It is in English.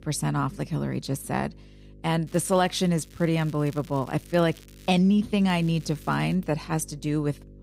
80% off, like Hillary just said. And the selection is pretty unbelievable. I feel like anything I need to find that has to do with